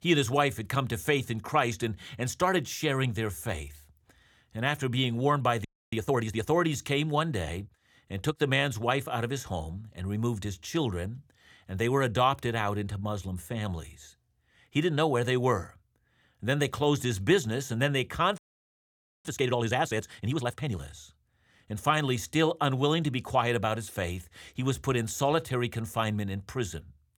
He and his wife had come to faith in Christ and, and started sharing their faith. And after being warned by the authorities, the authorities came one day and took the man's wife out of his home and removed his children, and they were adopted out into Muslim families. He didn't know where they were. And then they closed his business and then they confiscated all his assets, and he was left penniless. And finally, still unwilling to be quiet about his faith, he was put in solitary confinement in prison.